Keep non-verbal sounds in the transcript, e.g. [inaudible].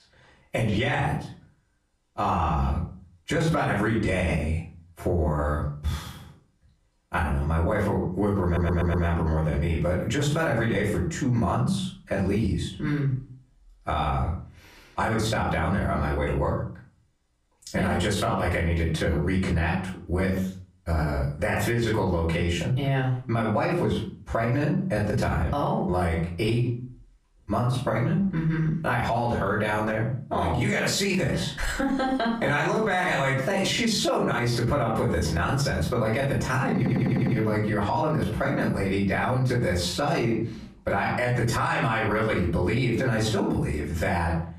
And yet uh just about every day for I don't know my wife w- would remember more than me but just about every day for two months at least mm. uh I would stop down there on my way to work and yeah. I just felt like I needed to reconnect with uh that physical location yeah my wife was pregnant at the time oh like eight months pregnant mm-hmm. i hauled her down there I'm like you gotta see this [laughs] and i look back i like Th- she's so nice to put up with this nonsense but like at the time you're like you're hauling this pregnant lady down to this site but i at the time i really believed and i still believe that